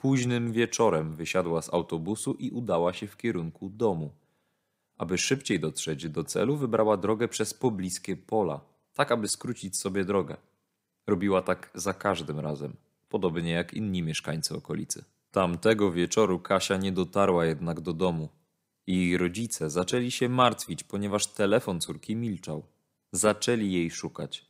Późnym wieczorem wysiadła z autobusu i udała się w kierunku domu. Aby szybciej dotrzeć do celu, wybrała drogę przez pobliskie pola, tak aby skrócić sobie drogę. Robiła tak za każdym razem, podobnie jak inni mieszkańcy okolicy. Tamtego wieczoru Kasia nie dotarła jednak do domu. Jej rodzice zaczęli się martwić, ponieważ telefon córki milczał. Zaczęli jej szukać.